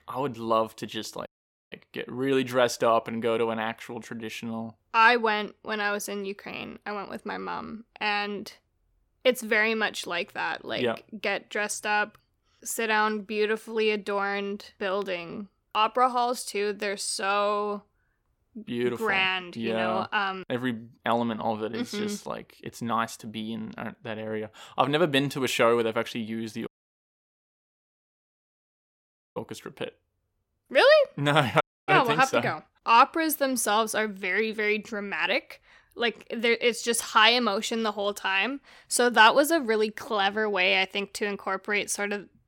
I would love to just like get really dressed up and go to an actual traditional. I went when I was in Ukraine. I went with my mom and it's very much like that. Like yeah. get dressed up, sit down beautifully adorned building. Opera halls too, they're so beautiful grand you yeah. know um every element of it is mm-hmm. just like it's nice to be in that area i've never been to a show where they've actually used the orchestra pit really no i yeah, don't well, think so will have to go operas themselves are very very dramatic like there it's just high emotion the whole time so that was a really clever way i think to incorporate sort of